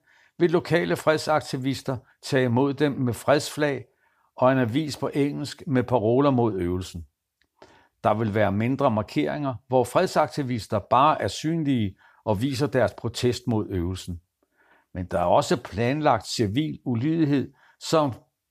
vil lokale fredsaktivister tage imod dem med fredsflag og en avis på engelsk med paroler mod øvelsen. Der vil være mindre markeringer, hvor fredsaktivister bare er synlige og viser deres protest mod øvelsen men der er også planlagt civil ulydighed, som